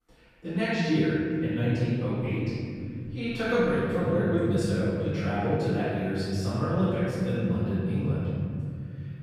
The next year, in 1908, he took a break from work with Misto to travel to that year's Summer Olympics in London, England.